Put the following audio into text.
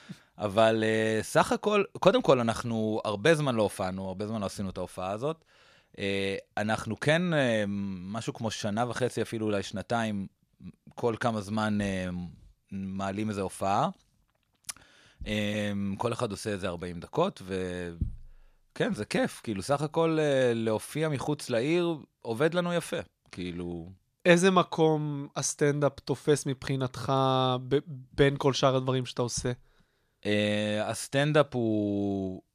אבל uh, סך הכל, קודם כל, אנחנו הרבה זמן לא הופענו, הרבה זמן לא עשינו את ההופעה הזאת. Uh, אנחנו כן, uh, משהו כמו שנה וחצי אפילו, אולי שנתיים, כל כמה זמן... Uh, מעלים איזה הופעה, כל אחד עושה איזה 40 דקות, וכן, זה כיף. כאילו, סך הכל להופיע מחוץ לעיר עובד לנו יפה, כאילו... איזה מקום הסטנדאפ תופס מבחינתך ב- בין כל שאר הדברים שאתה עושה? אה, הסטנדאפ